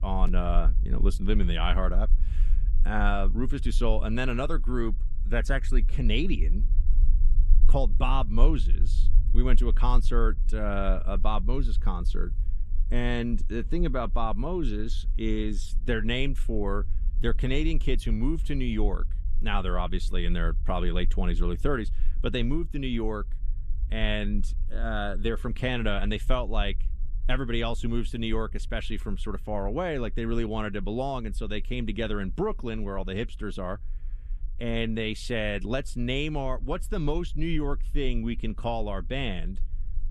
on, uh, you know, listen to them in the iHeart app. Uh, Rufus Sol, And then another group that's actually Canadian called Bob Moses. We went to a concert, uh, a Bob Moses concert. And the thing about Bob Moses is they're named for they're Canadian kids who moved to New York. Now they're obviously in their probably late 20s, early 30s, but they moved to New York and uh, they're from Canada and they felt like everybody else who moves to New York, especially from sort of far away, like they really wanted to belong. And so they came together in Brooklyn, where all the hipsters are, and they said, Let's name our, what's the most New York thing we can call our band?